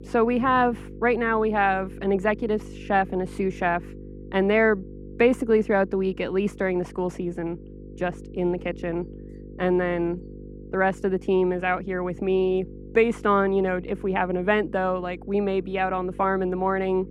so we have right now we have an executive chef and a sous chef and they're basically throughout the week at least during the school season just in the kitchen and then the rest of the team is out here with me Based on, you know, if we have an event though, like we may be out on the farm in the morning